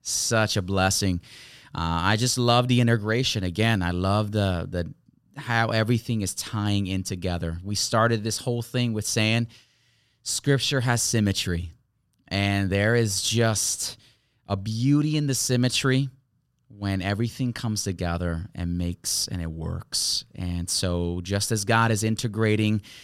such a blessing. Uh, I just love the integration again. I love the the how everything is tying in together. We started this whole thing with saying scripture has symmetry. And there is just a beauty in the symmetry. When everything comes together and makes and it works. And so, just as God is integrating